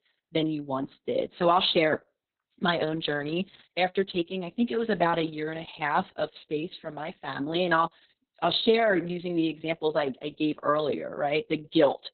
than you once did. So I'll share my own journey after taking, I think it was about a year and a half of space from my family. And I'll I'll share using the examples I, I gave earlier, right? The guilt